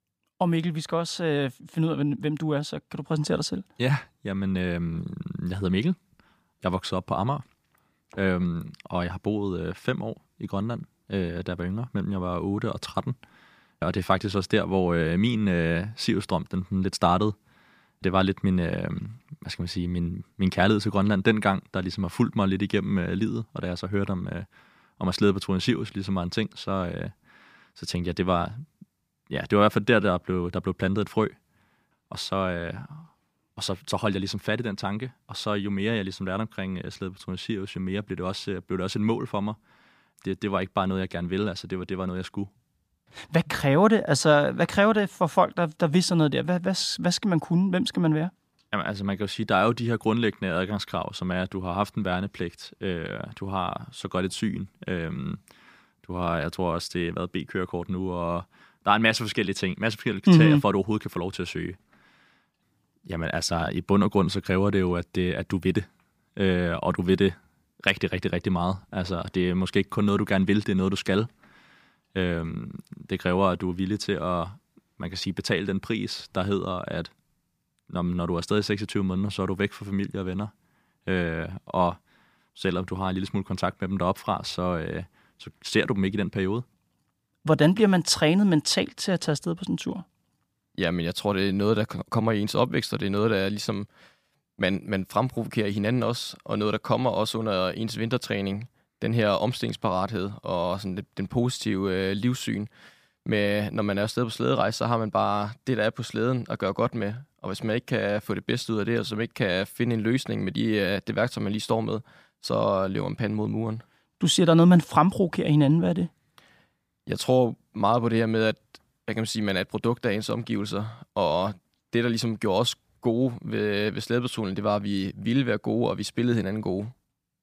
Og Mikkel, vi skal også øh, finde ud af, hvem du er. Så kan du præsentere dig selv? Ja, jamen, øh, jeg hedder Mikkel. Jeg voksede op på Ammer. Øh, og jeg har boet øh, fem år i Grønland, øh, da jeg var yngre, mellem jeg var 8 og 13. Ja, og det er faktisk også der, hvor øh, min øh, Sivstrøm, den drøm lidt startede. Det var lidt min, øh, hvad skal man sige, min, min kærlighed til Grønland dengang, der ligesom har fulgt mig lidt igennem øh, livet. Og da jeg så hørte om, øh, om at slede på truen Sivs, ligesom mange en ting, så, øh, så tænkte jeg, at det var ja, det var i hvert fald der, der blev, der blev plantet et frø. Og, så, øh, og så, så, holdt jeg ligesom fat i den tanke. Og så jo mere jeg ligesom lærte omkring øh, på jo mere blev det, også, øh, blev det, også, et mål for mig. Det, det var ikke bare noget, jeg gerne ville. Altså, det, var, det var noget, jeg skulle. Hvad kræver det, altså, hvad kræver det for folk, der, der viser noget der? Hvad, hvad, hvad skal man kunne? Hvem skal man være? Jamen, altså, man kan jo sige, der er jo de her grundlæggende adgangskrav, som er, at du har haft en værnepligt. Øh, du har så godt et syn. Øh, du har, jeg tror også, det har været B-kørekort nu, og der er en masse forskellige ting, masse forskellige kriterier, mm-hmm. for at du overhovedet kan få lov til at søge. Jamen altså, i bund og grund, så kræver det jo, at, det, at du ved det. Øh, og du ved det rigtig, rigtig, rigtig meget. Altså, det er måske ikke kun noget, du gerne vil, det er noget, du skal. Øh, det kræver, at du er villig til at, man kan sige, betale den pris, der hedder, at når, når du er stadig i 26 måneder, så er du væk fra familie og venner. Øh, og selvom du har en lille smule kontakt med dem deroppe fra, så, øh, så ser du dem ikke i den periode. Hvordan bliver man trænet mentalt til at tage afsted på sådan tur? Ja, men jeg tror, det er noget, der kommer i ens opvækst, og det er noget, der er ligesom, man, man fremprovokerer hinanden også, og noget, der kommer også under ens vintertræning. Den her omstillingsparathed og sådan den, positive øh, livssyn. Med, når man er afsted på slæderejse, så har man bare det, der er på slæden, at gøre godt med. Og hvis man ikke kan få det bedste ud af det, og som ikke kan finde en løsning med de, det værktøj, man lige står med, så lever man panden mod muren. Du siger, der er noget, man fremprovokerer hinanden. Hvad er det? Jeg tror meget på det her med, at kan man, sige, man er et produkt af ens omgivelser, og det, der ligesom gjorde os gode ved, ved det var, at vi ville være gode, og vi spillede hinanden gode.